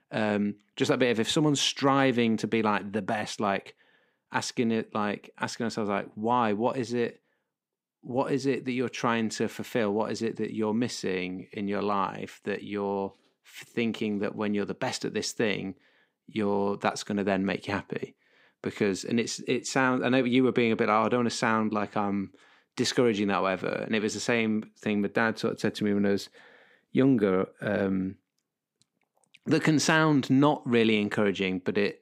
just that bit of if someone's striving to be like the best, like asking it, like asking ourselves, like why, what is it. What is it that you're trying to fulfill? What is it that you're missing in your life that you're thinking that when you're the best at this thing, you're that's going to then make you happy? Because and it's it sounds. I know you were being a bit. Oh, I don't want to sound like I'm discouraging, that, however. And it was the same thing my Dad sort of said to me when I was younger um, that can sound not really encouraging, but it.